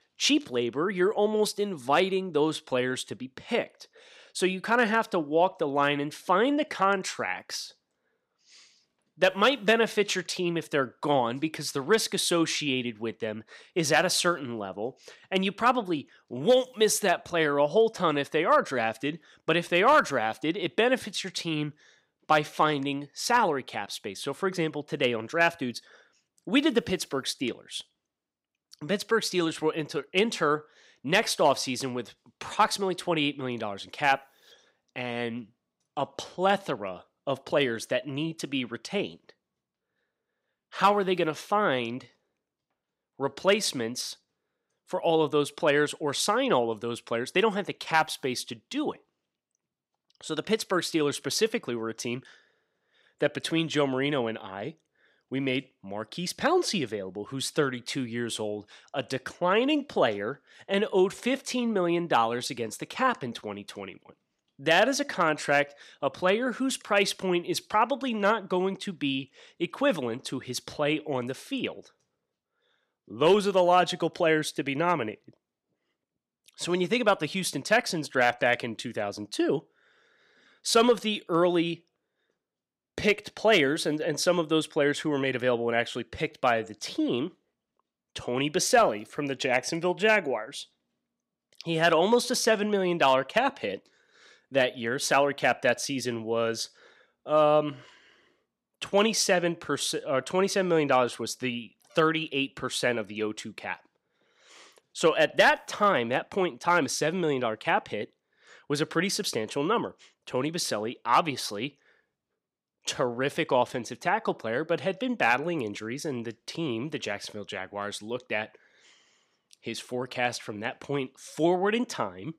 cheap labor, you're almost inviting those players to be picked. So you kind of have to walk the line and find the contracts that might benefit your team if they're gone because the risk associated with them is at a certain level and you probably won't miss that player a whole ton if they are drafted but if they are drafted it benefits your team by finding salary cap space so for example today on draft dudes we did the pittsburgh steelers the pittsburgh steelers will enter, enter next offseason with approximately $28 million in cap and a plethora of players that need to be retained. How are they going to find replacements for all of those players or sign all of those players? They don't have the cap space to do it. So the Pittsburgh Steelers specifically were a team that between Joe Marino and I, we made Marquise Pouncey available, who's 32 years old, a declining player, and owed $15 million against the cap in 2021 that is a contract a player whose price point is probably not going to be equivalent to his play on the field those are the logical players to be nominated so when you think about the houston texans draft back in 2002 some of the early picked players and, and some of those players who were made available and actually picked by the team tony baselli from the jacksonville jaguars he had almost a $7 million cap hit that year salary cap that season was um, 27% or 27 million dollars was the 38% of the o2 cap so at that time that point in time a 7 million dollar cap hit was a pretty substantial number tony Baselli, obviously terrific offensive tackle player but had been battling injuries and the team the jacksonville jaguars looked at his forecast from that point forward in time